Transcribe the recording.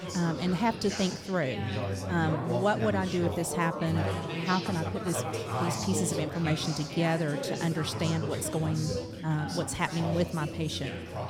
um, and have to think through um, what would I do if this happened? How can I put this these pieces of information together to understand what's going, uh, what's happening with my patient,